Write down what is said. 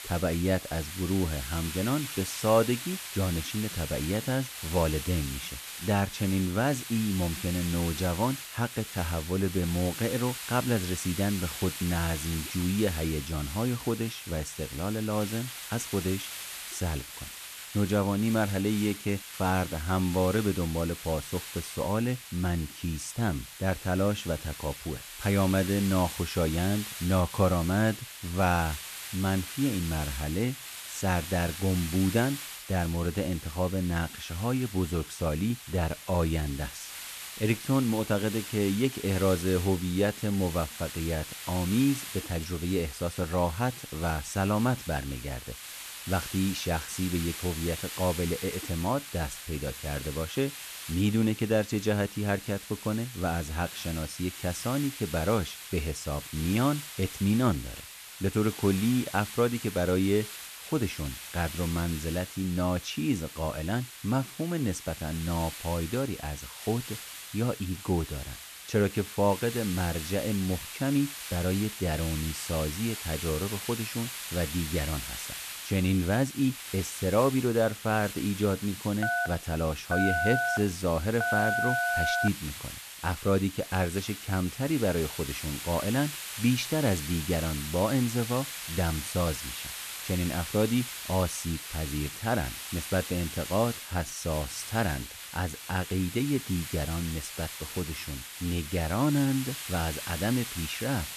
تبعیت از گروه همگنان به سادگی جانشین تبعیت از والدین میشه در چنین وضعی ممکن نوجوان حق تحول به موقع رو قبل از رسیدن به خود نظم جویی هیجان خودش و استقلال لازم از خودش سلب کنه نوجوانی مرحله که فرد همواره به دنبال پاسخ به سوال من کیستم در تلاش و تکاپو پیامد ناخوشایند ناکارآمد و منفی این مرحله سردرگم بودن در مورد انتخاب نقشه های بزرگسالی در آینده است اریکسون معتقد که یک احراز هویت موفقیت آمیز به تجربه احساس راحت و سلامت برمیگرده وقتی شخصی به یک هویت قابل اعتماد دست پیدا کرده باشه میدونه که در چه جهتی حرکت بکنه و از حق شناسی کسانی که براش به حساب میان اطمینان داره به طور کلی افرادی که برای خودشون قدر و منزلتی ناچیز قائلن مفهوم نسبتا ناپایداری از خود یا ایگو دارند چرا که فاقد مرجع محکمی برای درونی سازی تجارب خودشون و دیگران هستند چنین وضعی استرابی رو در فرد ایجاد میکنه و تلاش های حفظ ظاهر فرد رو تشدید میکنه. افرادی که ارزش کمتری برای خودشون قائلن بیشتر از دیگران با انزوا دمساز میشن. چنین افرادی آسیب پذیرترن نسبت به انتقاد حساسترند از عقیده دیگران نسبت به خودشون نگرانند و از عدم